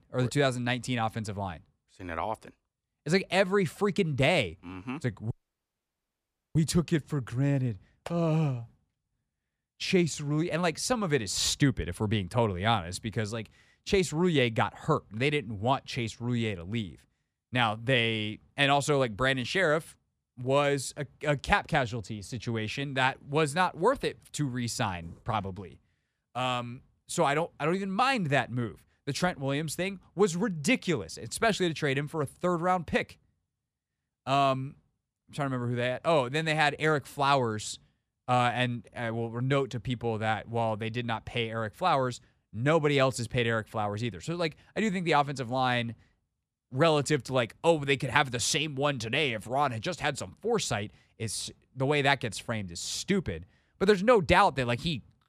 or the 2019 offensive line? I've seen it often. It's like every freaking day. Mm-hmm. It's like we took it for granted. Oh. Chase Rui and like some of it is stupid if we're being totally honest because like Chase Rui got hurt. They didn't want Chase Rui to leave. Now they and also like Brandon Sheriff. Was a, a cap casualty situation that was not worth it to resign, sign probably, um, so I don't I don't even mind that move. The Trent Williams thing was ridiculous, especially to trade him for a third-round pick. Um, I'm trying to remember who they had. Oh, then they had Eric Flowers, uh, and I will note to people that while they did not pay Eric Flowers, nobody else has paid Eric Flowers either. So like I do think the offensive line. Relative to like, oh, they could have the same one today if Ron had just had some foresight. It's the way that gets framed is stupid. But there's no doubt that, like, he